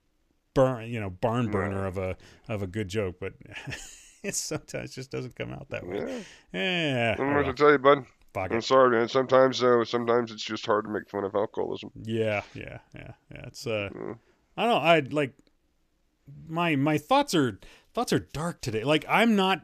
burn, you know, barn yeah. burner of a of a good joke. But it sometimes just doesn't come out that yeah. way. Yeah. Well, what right. i to tell you, bud. Pocket. I'm sorry, man. Sometimes, uh, sometimes it's just hard to make fun of alcoholism. Yeah, yeah, yeah. yeah. It's uh, yeah. I don't know. I like my my thoughts are thoughts are dark today. Like, I'm not